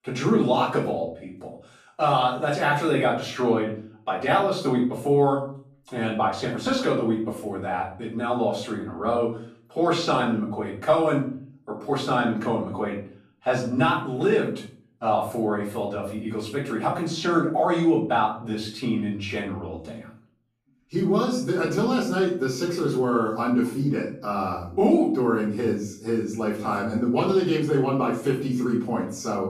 to Drew Locke, of all people. Uh, that's after they got destroyed by Dallas the week before and by San Francisco the week before that. They've now lost three in a row. Poor Simon McQuaid Cohen, or poor Simon Cohen McQuaid, has not lived uh, for a Philadelphia Eagles victory. How concerned are you about this team in general, Dan? He was the, until last night. The Sixers were undefeated uh, during his his lifetime, and the, one of the games they won by fifty three points. So,